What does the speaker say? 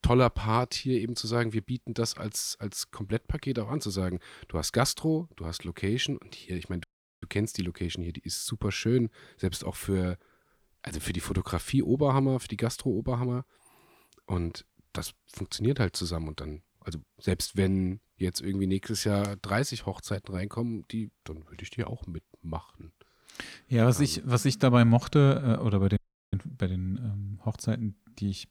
toller Part hier eben zu sagen, wir bieten das als als Komplettpaket auch an zu sagen. Du hast Gastro, du hast Location und hier, ich meine, du kennst die Location hier, die ist super schön, selbst auch für also für die Fotografie oberhammer, für die Gastro oberhammer und das funktioniert halt zusammen und dann also selbst wenn jetzt irgendwie nächstes Jahr 30 Hochzeiten reinkommen, die dann würde ich die auch mitmachen. Ja, was ich also, was ich dabei mochte oder bei den bei den ähm, Hochzeiten die ich